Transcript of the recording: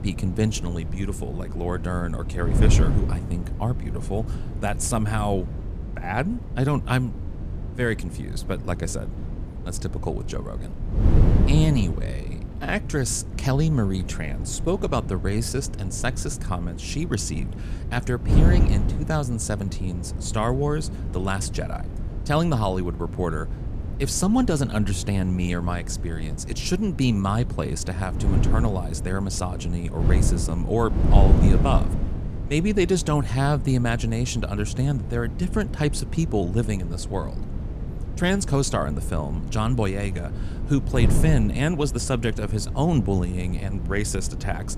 be conventionally beautiful like Laura Dern or Carrie Fisher, who I think are beautiful, that's somehow bad? I don't, I'm very confused. But like I said, that's typical with Joe Rogan. Anyway, actress Kelly Marie Tran spoke about the racist and sexist comments she received after appearing in 2017's Star Wars The Last Jedi, telling the Hollywood reporter, if someone doesn't understand me or my experience, it shouldn't be my place to have to internalize their misogyny or racism or all of the above. Maybe they just don't have the imagination to understand that there are different types of people living in this world. Trans co star in the film, John Boyega, who played Finn and was the subject of his own bullying and racist attacks